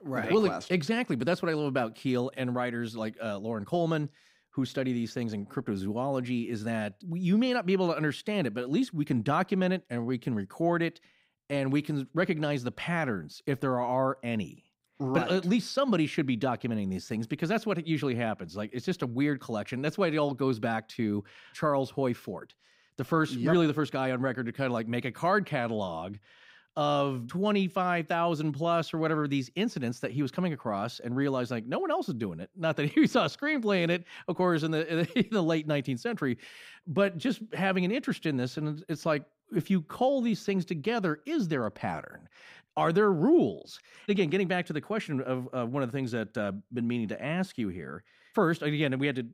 right in their well, exactly. But that's what I love about Keel and writers like uh, Lauren Coleman, who study these things in cryptozoology. Is that you may not be able to understand it, but at least we can document it and we can record it, and we can recognize the patterns if there are any. Right. But at least somebody should be documenting these things because that's what it usually happens. Like it's just a weird collection. That's why it all goes back to Charles Hoy the first yep. really the first guy on record to kind of like make a card catalog. Of twenty five thousand plus or whatever these incidents that he was coming across and realizing like no one else is doing it not that he saw a screenplay in it of course in the, in the late nineteenth century, but just having an interest in this and it's like if you call these things together is there a pattern? Are there rules? Again, getting back to the question of, of one of the things that uh, been meaning to ask you here first again we had to